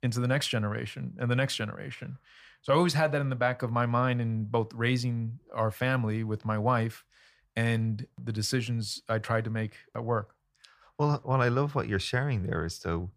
into the next generation and the next generation. So I always had that in the back of my mind in both raising our family with my wife and the decisions I tried to make at work. Well, what I love what you're sharing there is though so